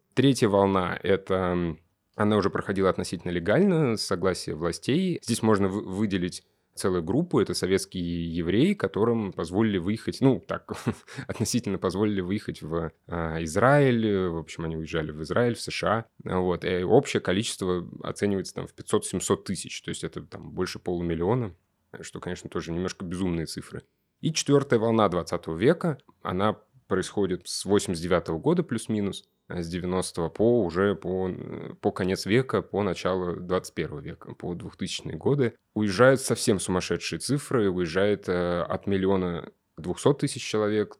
Третья волна – это... Она уже проходила относительно легально, с согласия властей. Здесь можно выделить целую группу. Это советские евреи, которым позволили выехать... Ну, так, относительно позволили выехать в Израиль. В общем, они уезжали в Израиль, в США. Вот. общее количество оценивается там, в 500-700 тысяч. То есть это там, больше полумиллиона что, конечно, тоже немножко безумные цифры. И четвертая волна 20 века, она происходит с 89 года плюс-минус, а с 90 по уже по, по конец века, по началу 21 века, по 2000-е годы. Уезжают совсем сумасшедшие цифры, уезжает от миллиона 200 тысяч человек